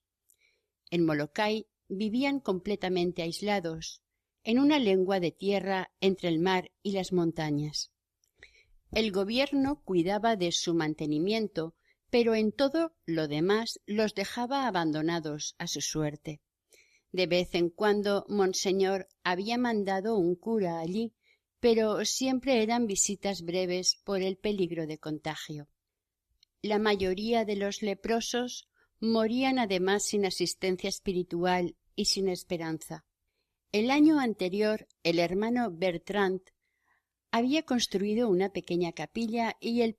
en Molokai vivían completamente aislados en una lengua de tierra entre el mar y las montañas el gobierno cuidaba de su mantenimiento pero en todo lo demás los dejaba abandonados a su suerte de vez en cuando monseñor había mandado un cura allí pero siempre eran visitas breves por el peligro de contagio. La mayoría de los leprosos morían además sin asistencia espiritual y sin esperanza. El año anterior, el hermano Bertrand había construido una pequeña capilla y el